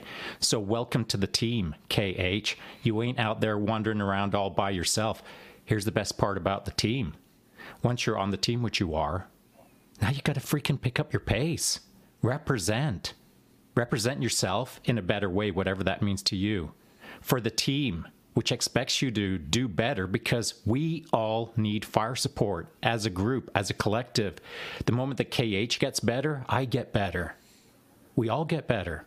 so welcome to the team kh you ain't out there wandering around all by yourself here's the best part about the team once you're on the team which you are now you gotta freaking pick up your pace represent represent yourself in a better way whatever that means to you for the team which expects you to do better because we all need fire support as a group as a collective the moment the kh gets better i get better we all get better